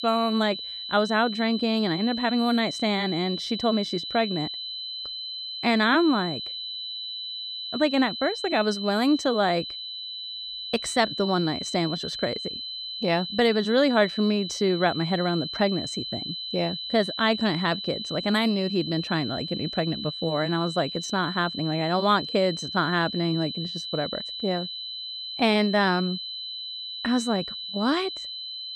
like I was out drinking and I ended up having a one night stand and she told me she's pregnant. And I'm like, like, and at first, like I was willing to like accept the one night stand, which was crazy yeah but it was really hard for me to wrap my head around the pregnancy thing yeah because i couldn't have kids like and i knew he'd been trying to like get me pregnant before and i was like it's not happening like i don't want kids it's not happening like it's just whatever yeah and um i was like what